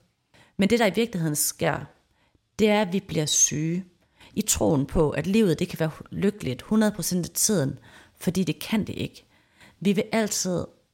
Men det, der i virkeligheden sker, det er, at vi bliver syge. I troen på, at livet det kan være lykkeligt 100% af tiden, fordi det kan det ikke. Vi vil altid